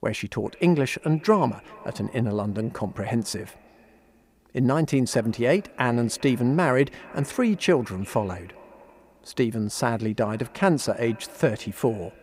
she taught English and drama at an Inner London comprehensive. In 1978, Anne and Stephen married and three children followed. Stephen sadly died of cancer aged 34. In